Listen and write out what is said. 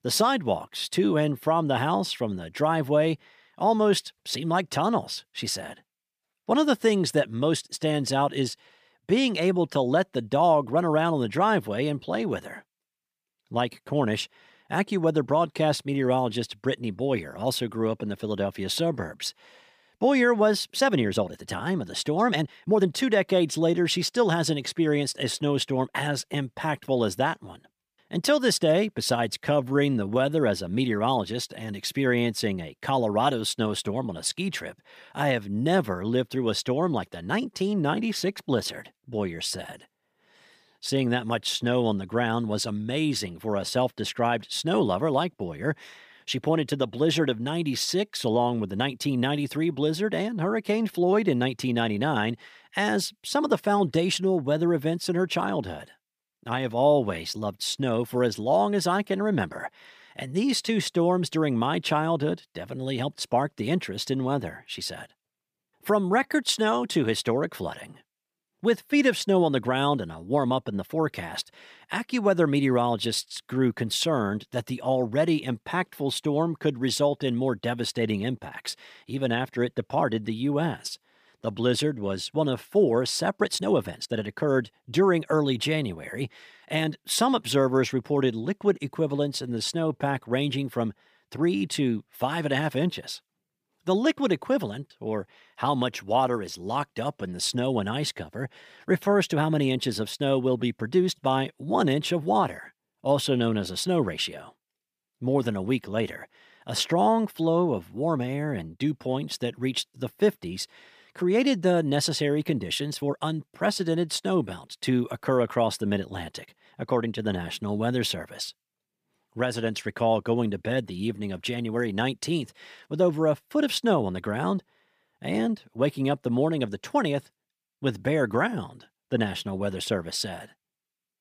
the sidewalks to and from the house from the driveway almost seem like tunnels she said. one of the things that most stands out is being able to let the dog run around on the driveway and play with her. like cornish accuweather broadcast meteorologist brittany boyer also grew up in the philadelphia suburbs boyer was seven years old at the time of the storm and more than two decades later she still hasn't experienced a snowstorm as impactful as that one. Until this day, besides covering the weather as a meteorologist and experiencing a Colorado snowstorm on a ski trip, I have never lived through a storm like the 1996 blizzard, Boyer said. Seeing that much snow on the ground was amazing for a self-described snow lover like Boyer. She pointed to the blizzard of 96, along with the 1993 blizzard and Hurricane Floyd in 1999, as some of the foundational weather events in her childhood. I have always loved snow for as long as I can remember, and these two storms during my childhood definitely helped spark the interest in weather, she said. From record snow to historic flooding. With feet of snow on the ground and a warm-up in the forecast, AccuWeather meteorologists grew concerned that the already impactful storm could result in more devastating impacts, even after it departed the U.S. The blizzard was one of four separate snow events that had occurred during early January, and some observers reported liquid equivalents in the snowpack ranging from 3 to 5.5 inches. The liquid equivalent, or how much water is locked up in the snow and ice cover, refers to how many inches of snow will be produced by one inch of water, also known as a snow ratio. More than a week later, a strong flow of warm air and dew points that reached the 50s created the necessary conditions for unprecedented snow to occur across the Mid-Atlantic, according to the National Weather Service. Residents recall going to bed the evening of January 19th with over a foot of snow on the ground, and waking up the morning of the 20th with bare ground. The National Weather Service said,